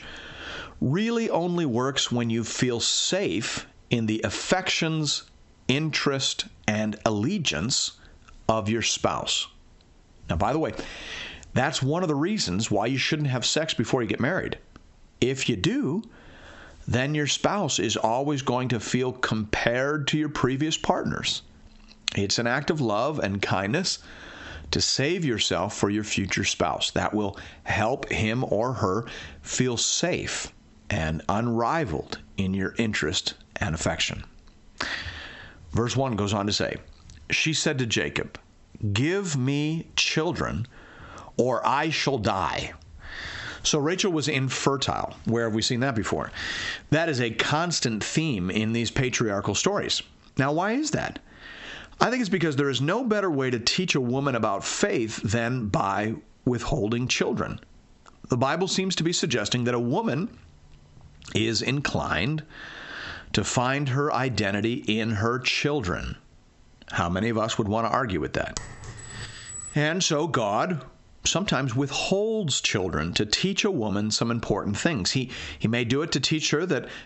really only works when you feel safe in the affections, interest, and allegiance of your spouse. Now, by the way, that's one of the reasons why you shouldn't have sex before you get married. If you do, then your spouse is always going to feel compared to your previous partners. It's an act of love and kindness to save yourself for your future spouse. That will help him or her feel safe and unrivaled in your interest and affection. Verse 1 goes on to say She said to Jacob, Give me children or I shall die. So, Rachel was infertile. Where have we seen that before? That is a constant theme in these patriarchal stories. Now, why is that? I think it's because there is no better way to teach a woman about faith than by withholding children. The Bible seems to be suggesting that a woman is inclined to find her identity in her children. How many of us would want to argue with that? And so, God sometimes withholds children to teach a woman some important things. He, he may do it to teach her that